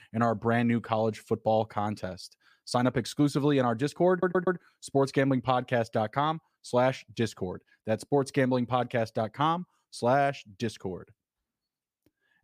in our brand new college football contest sign up exclusively in our discord sportsgamblingpodcast.com slash discord that's sportsgamblingpodcast.com slash discord